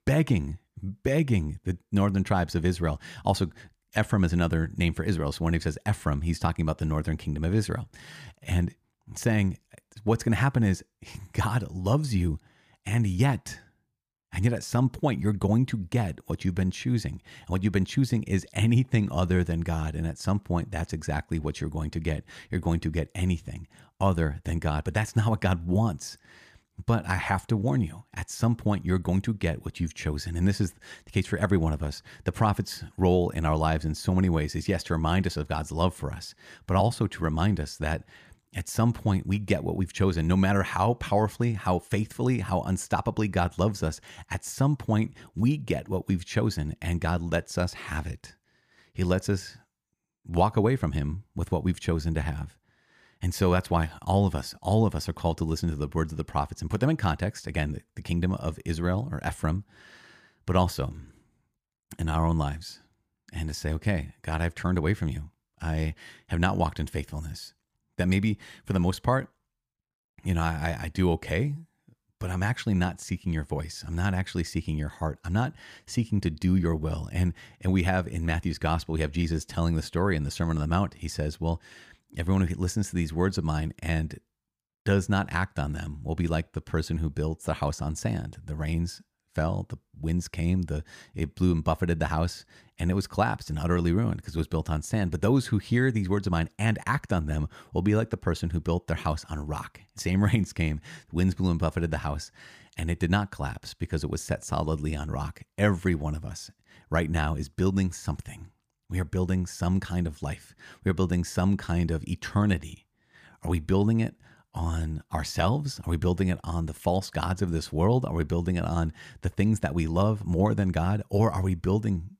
begging, begging the northern tribes of Israel. Also, Ephraim is another name for Israel. So when he says Ephraim, he's talking about the northern kingdom of Israel and saying, What's going to happen is God loves you, and yet. And yet, at some point, you're going to get what you've been choosing. And what you've been choosing is anything other than God. And at some point, that's exactly what you're going to get. You're going to get anything other than God. But that's not what God wants. But I have to warn you, at some point, you're going to get what you've chosen. And this is the case for every one of us. The prophet's role in our lives, in so many ways, is yes, to remind us of God's love for us, but also to remind us that. At some point, we get what we've chosen, no matter how powerfully, how faithfully, how unstoppably God loves us. At some point, we get what we've chosen, and God lets us have it. He lets us walk away from Him with what we've chosen to have. And so that's why all of us, all of us are called to listen to the words of the prophets and put them in context again, the kingdom of Israel or Ephraim, but also in our own lives and to say, okay, God, I've turned away from you, I have not walked in faithfulness that maybe for the most part you know i i do okay but i'm actually not seeking your voice i'm not actually seeking your heart i'm not seeking to do your will and and we have in matthew's gospel we have jesus telling the story in the sermon on the mount he says well everyone who listens to these words of mine and does not act on them will be like the person who builds the house on sand the rains fell the winds came the it blew and buffeted the house and it was collapsed and utterly ruined because it was built on sand but those who hear these words of mine and act on them will be like the person who built their house on rock same rains came the winds blew and buffeted the house and it did not collapse because it was set solidly on rock every one of us right now is building something we are building some kind of life we are building some kind of eternity are we building it on ourselves? Are we building it on the false gods of this world? Are we building it on the things that we love more than God? Or are we building